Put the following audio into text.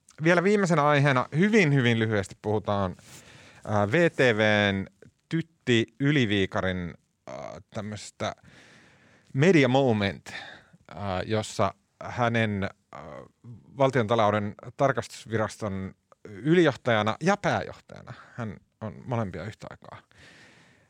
vielä viimeisenä aiheena hyvin, hyvin lyhyesti puhutaan VTVn tytti Yliviikarin tämmöistä media moment, jossa hänen valtiontalouden tarkastusviraston ylijohtajana ja pääjohtajana, hän on molempia yhtä aikaa